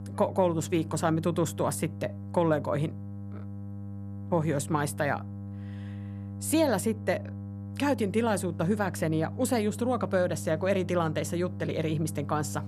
Ko- koulutusviikko saimme tutustua sitten kollegoihin. Pohjoismaista ja siellä sitten käytin tilaisuutta hyväkseni ja usein just ruokapöydässä ja kun eri tilanteissa juttelin eri ihmisten kanssa